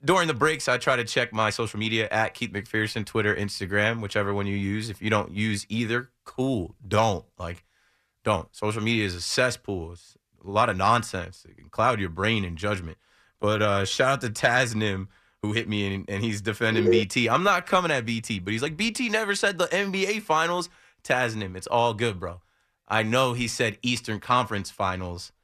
during the breaks, I try to check my social media at Keith McPherson Twitter, Instagram, whichever one you use. If you don't use either, cool. Don't like, don't. Social media is a cesspool. It's a lot of nonsense it can cloud your brain and judgment. But uh, shout out to Tasnim who hit me and, and he's defending BT. I'm not coming at BT, but he's like BT never said the NBA finals. Tasnim, it's all good, bro. I know he said Eastern Conference Finals,